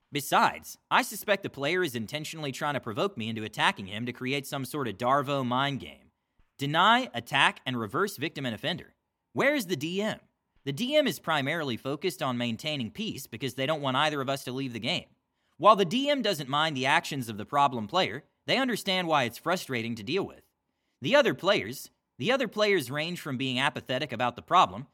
Besides, I suspect the player is intentionally trying to provoke me into attacking him to create some sort of Darvo mind game. Deny, attack, and reverse victim and offender. Where is the DM? The DM is primarily focused on maintaining peace because they don't want either of us to leave the game. While the DM doesn't mind the actions of the problem player, they understand why it's frustrating to deal with. The other players, the other players range from being apathetic about the problem